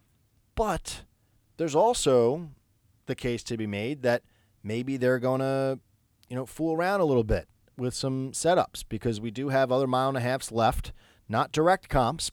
but there's also the case to be made that maybe they're going to, you know, fool around a little bit with some setups because we do have other mile and a half left, not direct comps,